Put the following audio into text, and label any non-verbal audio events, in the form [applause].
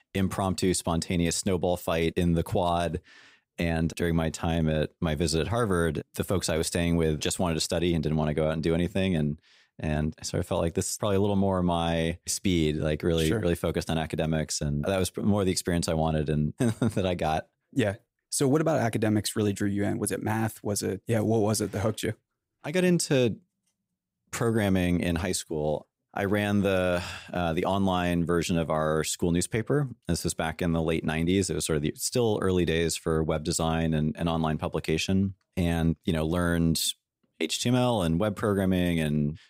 impromptu, spontaneous snowball fight in the quad. And during my time at my visit at Harvard, the folks I was staying with just wanted to study and didn't want to go out and do anything. And, and so I felt like this is probably a little more my speed, like really, sure. really focused on academics. And that was more the experience I wanted and [laughs] that I got. Yeah. So, what about academics? Really drew you in? Was it math? Was it yeah? What was it that hooked you? I got into programming in high school. I ran the uh, the online version of our school newspaper. This was back in the late '90s. It was sort of the still early days for web design and, and online publication. And you know, learned HTML and web programming and